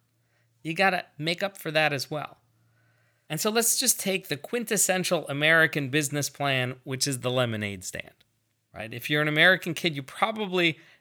You gotta make up for that as well. And so let's just take the quintessential American business plan, which is the lemonade stand, right? If you're an American kid, you probably